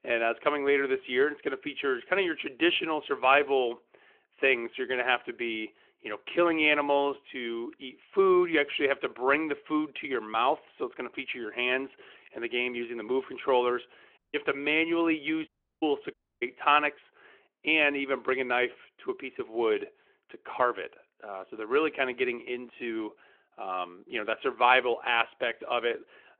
and uh, it's coming later this year. And it's going to feature kind of your traditional survival things. So you're going to have to be. You know, killing animals to eat food. You actually have to bring the food to your mouth, so it's going to feature your hands in the game using the move controllers, you have to manually use tools to create tonics and even bring a knife to a piece of wood to carve it. Uh, so they're really kind of getting into um, you know that survival aspect of it.